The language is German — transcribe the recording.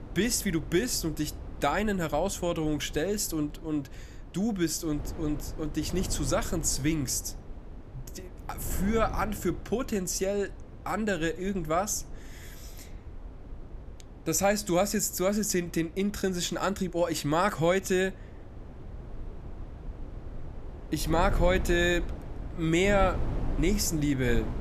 bist, wie du bist und dich deinen Herausforderungen stellst und, und du bist und, und, und dich nicht zu Sachen zwingst, für an für potenziell andere irgendwas das heißt du hast jetzt, du hast jetzt den, den intrinsischen Antrieb oh ich mag heute ich mag heute mehr Nächstenliebe